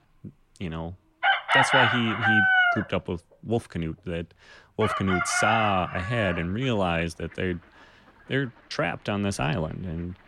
you know, that's why he, he grouped up with Wolf Canute, that Wolf Canute saw ahead and realized that they'd. They're trapped on this island, and